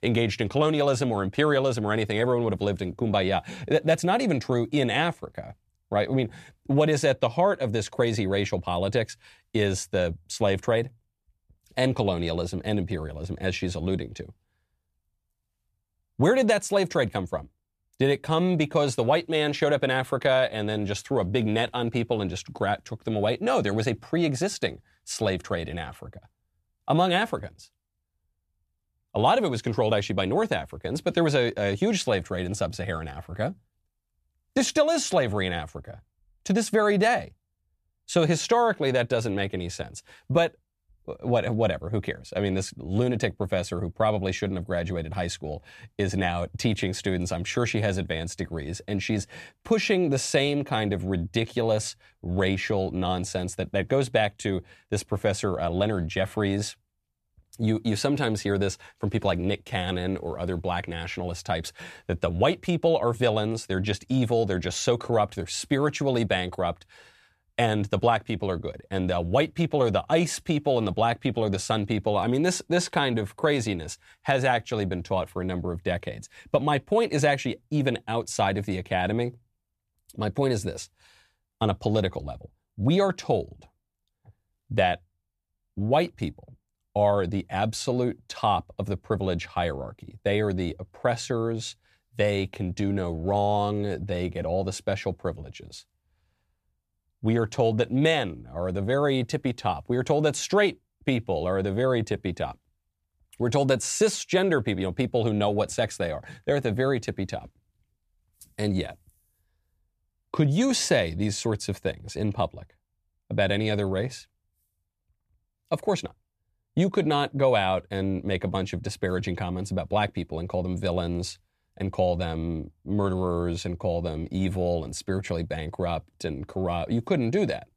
engaged in colonialism or imperialism or anything everyone would have lived in kumbaya that's not even true in africa right i mean what is at the heart of this crazy racial politics is the slave trade and colonialism and imperialism as she's alluding to where did that slave trade come from did it come because the white man showed up in africa and then just threw a big net on people and just took them away no there was a pre-existing slave trade in africa among africans a lot of it was controlled actually by north africans but there was a, a huge slave trade in sub-saharan africa there still is slavery in africa to this very day so historically that doesn't make any sense but what, whatever, who cares? I mean, this lunatic professor who probably shouldn't have graduated high school is now teaching students. I'm sure she has advanced degrees. And she's pushing the same kind of ridiculous racial nonsense that, that goes back to this professor, uh, Leonard Jeffries. You, you sometimes hear this from people like Nick Cannon or other black nationalist types that the white people are villains, they're just evil, they're just so corrupt, they're spiritually bankrupt. And the black people are good. And the white people are the ice people, and the black people are the sun people. I mean, this, this kind of craziness has actually been taught for a number of decades. But my point is actually even outside of the academy. My point is this on a political level, we are told that white people are the absolute top of the privilege hierarchy. They are the oppressors, they can do no wrong, they get all the special privileges. We are told that men are the very tippy top. We are told that straight people are the very tippy top. We're told that cisgender people, you know, people who know what sex they are, they're at the very tippy top. And yet, could you say these sorts of things in public about any other race? Of course not. You could not go out and make a bunch of disparaging comments about black people and call them villains. And call them murderers and call them evil and spiritually bankrupt and corrupt. You couldn't do that.